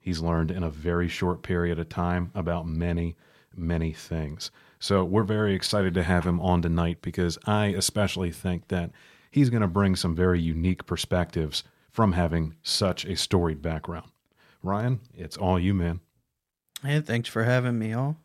he's learned in a very short period of time about many, many things. So we're very excited to have him on tonight because I especially think that. He's going to bring some very unique perspectives from having such a storied background. Ryan, it's all you, man. Hey, thanks for having me all.